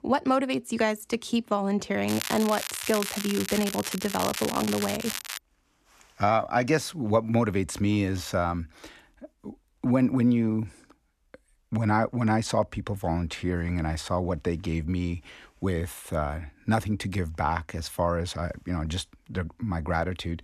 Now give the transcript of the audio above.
what motivates you guys to keep volunteering, and what skills have you been able to develop along the way? Uh, I guess what motivates me is. Um, when when you when I when I saw people volunteering and I saw what they gave me with uh, nothing to give back as far as I you know just the, my gratitude,